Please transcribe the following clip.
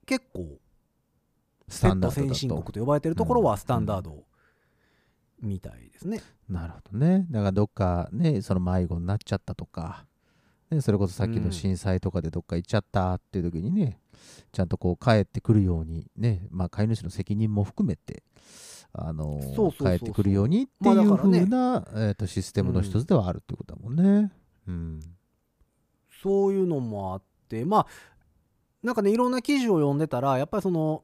結構！スタンダードと呼ばれてるところはスタンダード,ダード。うんうん、ードみたいですね。なるほどね。だからどっかね。その迷子になっちゃったとか、ね、それこそさっきの震災とかでどっか行っちゃったっていう時にね、うん。ちゃんとこう返ってくるようにね。ま飼、あ、い主の責任も含めて。そうそうてくるううにってうそうそうそうそうそうそうそ、まあねえーね、うそ、ん、うそうそうそうそうそうそうそうそうそうそうそうそうそうそう